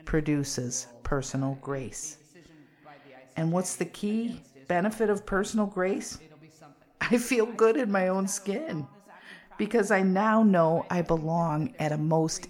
produces personal grace. And what's the key benefit of personal grace? I feel good in my own skin because I now know I belong at a most